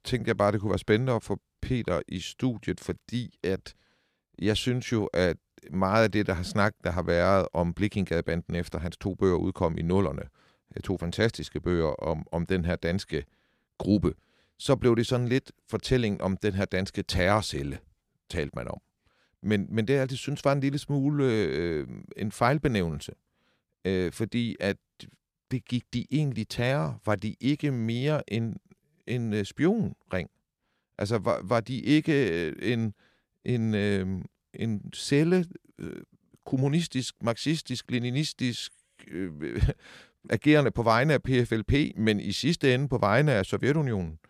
tænkte jeg bare, at det kunne være spændende at få Peter i studiet, fordi at jeg synes jo, at meget af det, der har snakket, der har været om Blikkingadbanden, efter hans to bøger udkom i nullerne, to fantastiske bøger om, om den her danske gruppe, så blev det sådan lidt fortælling om den her danske terrorcelle, talte man om. Men, men det, jeg altid synes, var en lille smule øh, en fejlbenævnelse. Øh, fordi at det gik de egentlig terror, var de ikke mere en, en, en spionring. Altså var, var de ikke en, en, øh, en celle, øh, kommunistisk, marxistisk, leninistisk, øh, agerende på vegne af PFLP, men i sidste ende på vegne af Sovjetunionen,